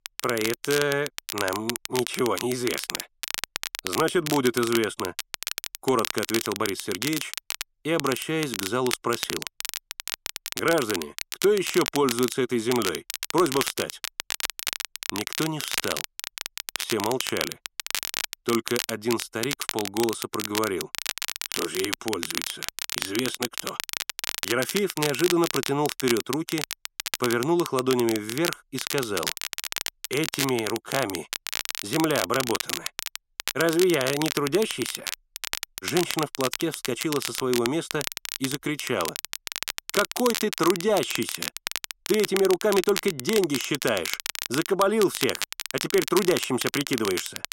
Про это нам ничего не известно. Значит, будет известно. Коротко ответил Борис Сергеевич и, обращаясь к залу, спросил. Граждане, кто еще пользуется этой землей? Просьба встать. Никто не встал. Все молчали. Только один старик в полголоса проговорил. «Кто же ей пользуется? Известно кто». Ерофеев неожиданно протянул вперед руки, повернул их ладонями вверх и сказал. «Этими руками земля обработана. Разве я не трудящийся?» Женщина в платке вскочила со своего места и закричала. «Какой ты трудящийся! Ты этими руками только деньги считаешь!» Закабалил всех, а теперь трудящимся прикидываешься».